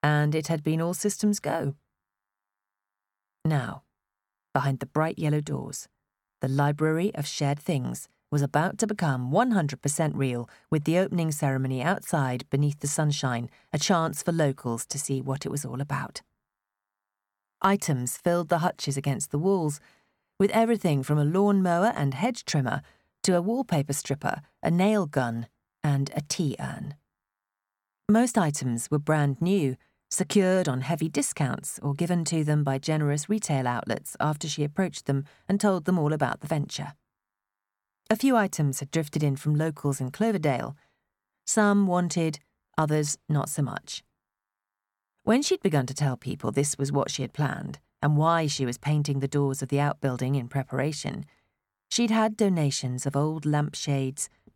and it had been all systems go. Now, behind the bright yellow doors, the library of shared things. Was about to become 100% real with the opening ceremony outside beneath the sunshine, a chance for locals to see what it was all about. Items filled the hutches against the walls, with everything from a lawn mower and hedge trimmer to a wallpaper stripper, a nail gun, and a tea urn. Most items were brand new, secured on heavy discounts or given to them by generous retail outlets after she approached them and told them all about the venture. A few items had drifted in from locals in Cloverdale. Some wanted, others not so much. When she'd begun to tell people this was what she had planned, and why she was painting the doors of the outbuilding in preparation, she'd had donations of old lampshades,